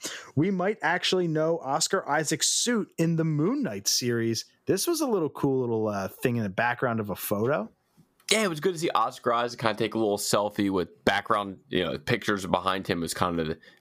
We might actually know Oscar Isaac's suit in the Moon Knight series. This was a little cool, little uh, thing in the background of a photo. Yeah, it was good to see Oscar Isaac kind of take a little selfie with background, you know, pictures behind him. Was kind of the,